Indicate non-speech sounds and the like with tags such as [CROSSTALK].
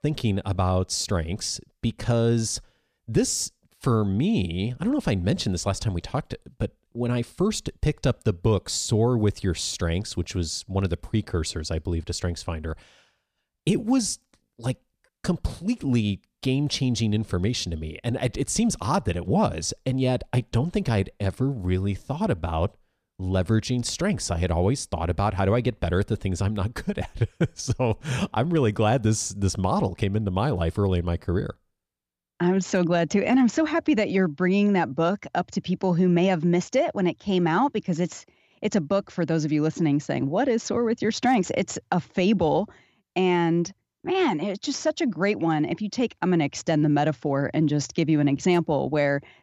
thinking about strengths because this, for me, I don't know if I mentioned this last time we talked, but when I first picked up the book "Soar with Your Strengths," which was one of the precursors, I believe, to Strengths Finder, it was like completely game-changing information to me. And it seems odd that it was, and yet I don't think I'd ever really thought about. Leveraging strengths. I had always thought about how do I get better at the things I'm not good at. [LAUGHS] so I'm really glad this this model came into my life early in my career. I'm so glad to, and I'm so happy that you're bringing that book up to people who may have missed it when it came out because it's it's a book for those of you listening saying what is sore with your strengths. It's a fable, and man, it's just such a great one. If you take, I'm gonna extend the metaphor and just give you an example where